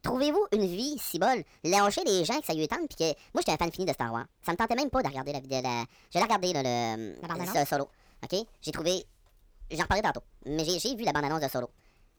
trouvez-vous une vie cibole si lâchez les gens que ça lui est puis que... moi j'étais un fan fini de Star Wars ça me tentait même pas de regarder la vidéo la... je l'ai regardé là, le, la le uh, solo ok j'ai trouvé j'en reparlerai tantôt mais j'ai, j'ai vu la bande-annonce de Solo